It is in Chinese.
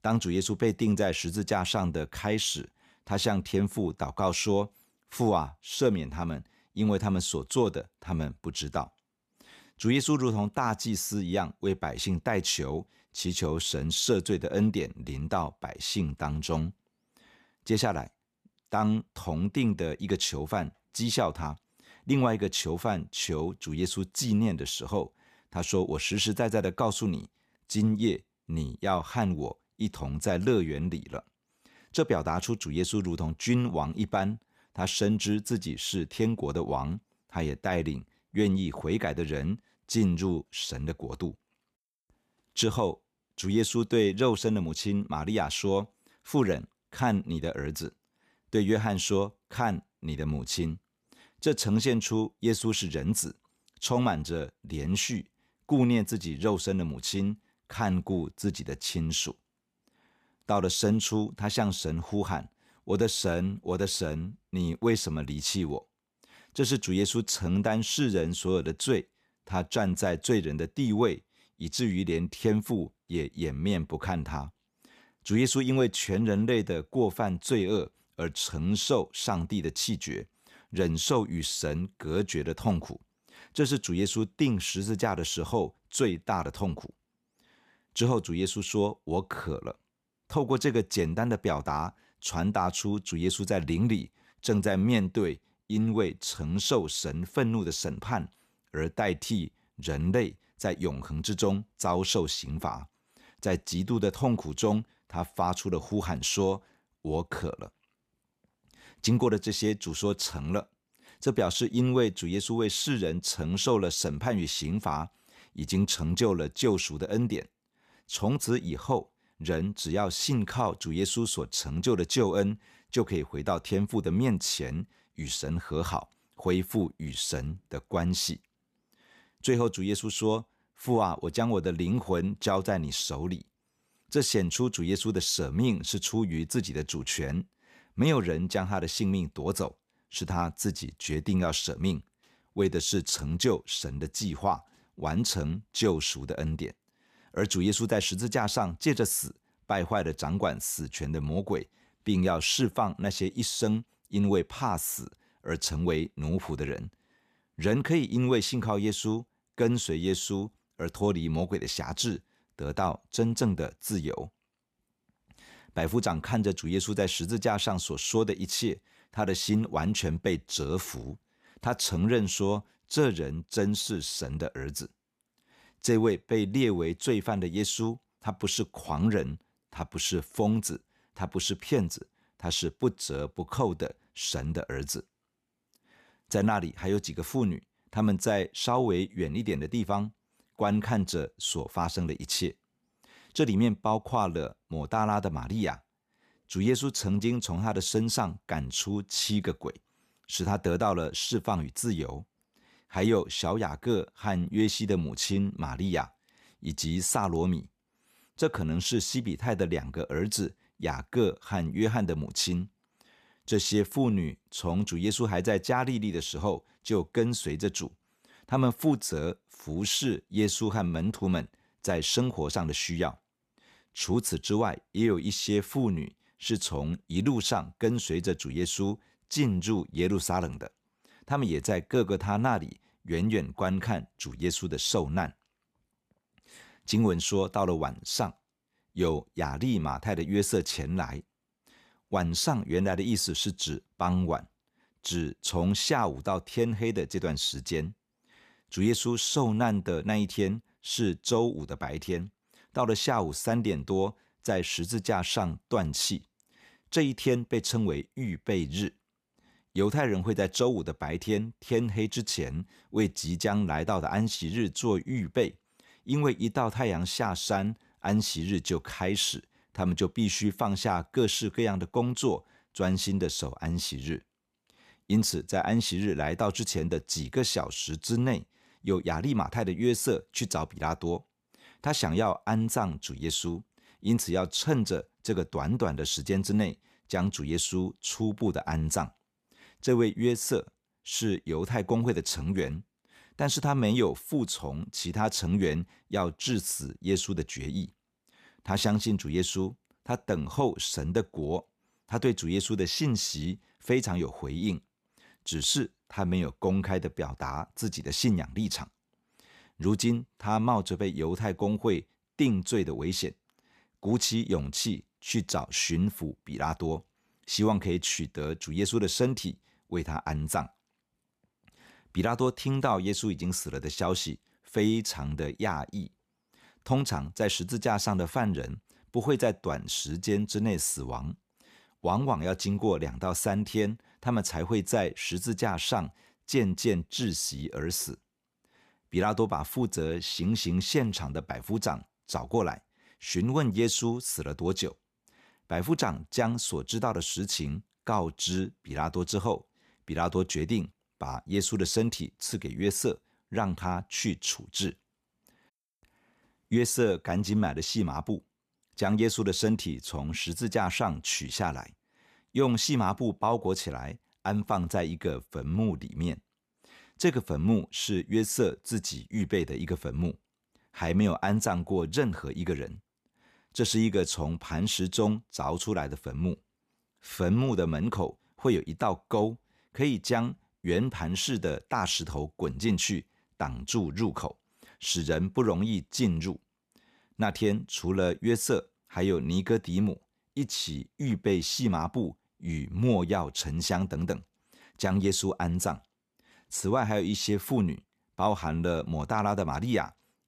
当主耶稣被钉在十字架上的开始，他向天父祷告说：“父啊，赦免他们，因为他们所做的，他们不知道。”主耶稣如同大祭司一样为百姓代求，祈求神赦罪的恩典临到百姓当中。接下来，当同定的一个囚犯讥笑他，另外一个囚犯求主耶稣纪念的时候，他说：“我实实在在的告诉你，今夜你要和我一同在乐园里了。”这表达出主耶稣如同君王一般，他深知自己是天国的王，他也带领愿意悔改的人。进入神的国度之后，主耶稣对肉身的母亲玛利亚说：“妇人，看你的儿子。”对约翰说：“看你的母亲。”这呈现出耶稣是人子，充满着连续，顾念自己肉身的母亲，看顾自己的亲属。到了生处，他向神呼喊：“我的神，我的神，你为什么离弃我？”这是主耶稣承担世人所有的罪。他站在罪人的地位，以至于连天父也掩面不看他。主耶稣因为全人类的过犯罪恶而承受上帝的气绝，忍受与神隔绝的痛苦，这是主耶稣定十字架的时候最大的痛苦。之后，主耶稣说：“我渴了。”透过这个简单的表达，传达出主耶稣在灵里正在面对因为承受神愤怒的审判。而代替人类在永恒之中遭受刑罚，在极度的痛苦中，他发出了呼喊，说：“我渴了。”经过了这些，主说：“成了。”这表示，因为主耶稣为世人承受了审判与刑罚，已经成就了救赎的恩典。从此以后，人只要信靠主耶稣所成就的救恩，就可以回到天父的面前，与神和好，恢复与神的关系。最后，主耶稣说：“父啊，我将我的灵魂交在你手里。”这显出主耶稣的舍命是出于自己的主权，没有人将他的性命夺走，是他自己决定要舍命，为的是成就神的计划，完成救赎的恩典。而主耶稣在十字架上借着死败坏了掌管死权的魔鬼，并要释放那些一生因为怕死而成为奴仆的人。人可以因为信靠耶稣。跟随耶稣而脱离魔鬼的辖制，得到真正的自由。百夫长看着主耶稣在十字架上所说的一切，他的心完全被折服。他承认说：“这人真是神的儿子。”这位被列为罪犯的耶稣，他不是狂人，他不是疯子，他不是骗子，他是不折不扣的神的儿子。在那里还有几个妇女。他们在稍微远一点的地方观看着所发生的一切，这里面包括了抹大拉的玛利亚，主耶稣曾经从他的身上赶出七个鬼，使他得到了释放与自由，还有小雅各和约西的母亲玛利亚以及萨罗米，这可能是西比泰的两个儿子雅各和约翰的母亲。这些妇女从主耶稣还在加利利的时候就跟随着主，他们负责服侍耶稣和门徒们在生活上的需要。除此之外，也有一些妇女是从一路上跟随着主耶稣进入耶路撒冷的，他们也在各个他那里远远观看主耶稣的受难。经文说，到了晚上，有雅利马泰的约瑟前来。晚上原来的意思是指傍晚，指从下午到天黑的这段时间。主耶稣受难的那一天是周五的白天，到了下午三点多，在十字架上断气。这一天被称为预备日。犹太人会在周五的白天天黑之前，为即将来到的安息日做预备，因为一到太阳下山，安息日就开始。他们就必须放下各式各样的工作，专心的守安息日。因此，在安息日来到之前的几个小时之内，有雅利马泰的约瑟去找比拉多，他想要安葬主耶稣，因此要趁着这个短短的时间之内，将主耶稣初步的安葬。这位约瑟是犹太公会的成员，但是他没有服从其他成员要致死耶稣的决议。他相信主耶稣，他等候神的国，他对主耶稣的信息非常有回应，只是他没有公开的表达自己的信仰立场。如今，他冒着被犹太公会定罪的危险，鼓起勇气去找巡抚比拉多，希望可以取得主耶稣的身体为他安葬。比拉多听到耶稣已经死了的消息，非常的讶异。通常在十字架上的犯人不会在短时间之内死亡，往往要经过两到三天，他们才会在十字架上渐渐窒息而死。比拉多把负责行刑现场的百夫长找过来，询问耶稣死了多久。百夫长将所知道的实情告知比拉多之后，比拉多决定把耶稣的身体赐给约瑟，让他去处置。约瑟赶紧买了细麻布，将耶稣的身体从十字架上取下来，用细麻布包裹起来，安放在一个坟墓里面。这个坟墓是约瑟自己预备的一个坟墓，还没有安葬过任何一个人。这是一个从磐石中凿出来的坟墓，坟墓的门口会有一道沟，可以将圆盘式的大石头滚进去，挡住入口。使人不容易进入。那天除了约瑟，还有尼哥底母一起预备细麻布与墨要沉香等等，将耶稣安葬。此外，还有一些妇女，包含了抹大拉的玛利亚